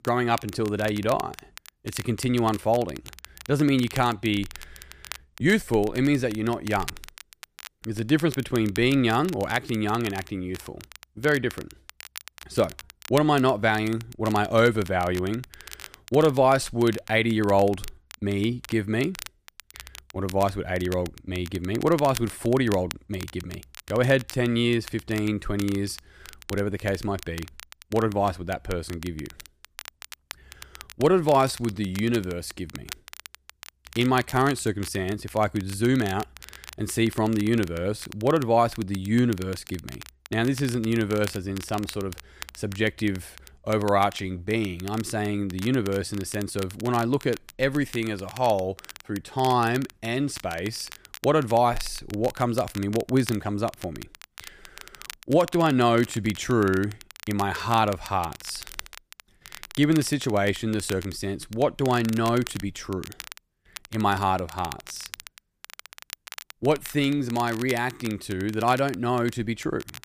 growing up until the day you die. It's a continual unfolding. It doesn't mean you can't be youthful. It means that you're not young. There's a difference between being young or acting young and acting youthful. Very different. So, what am I not valuing? What am I overvaluing? What advice would 80 year old me give me? What advice would 80 year old me give me? What advice would 40 year old me give me? Go ahead, 10 years, 15, 20 years, whatever the case might be. What advice would that person give you? What advice would the universe give me? In my current circumstance, if I could zoom out and see from the universe, what advice would the universe give me? Now, this isn't the universe as in some sort of subjective overarching being. I'm saying the universe in the sense of when I look at everything as a whole through time and space, what advice, what comes up for me, what wisdom comes up for me? What do I know to be true in my heart of hearts? Given the situation, the circumstance, what do I know to be true in my heart of hearts? What things am I reacting to that I don't know to be true?